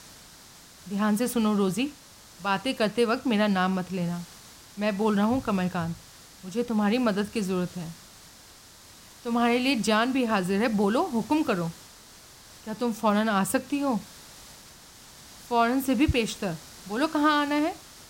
ध्यान से सुनो रोज़ी बातें करते वक्त मेरा नाम मत लेना मैं बोल रहा हूँ कमलकांत मुझे तुम्हारी मदद की ज़रूरत है तुम्हारे लिए जान भी हाजिर है बोलो हुक्म करो क्या तुम फ़ौरन आ सकती हो फ़ौरन से भी पेशतर बोलो कहाँ आना है